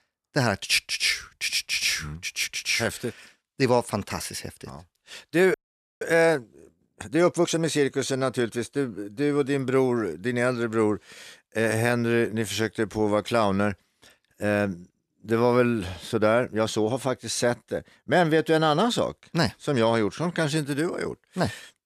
det här... Häftigt. Det var fantastiskt häftigt. Ja. Du, eh... Du är uppvuxen med cirkusen naturligtvis, du, du och din bror, din äldre bror eh, Henry, ni försökte på att vara clowner. Eh, det var väl sådär, Jag så har faktiskt sett det. Men vet du en annan sak Nej. som jag har gjort, som kanske inte du har gjort? Nej.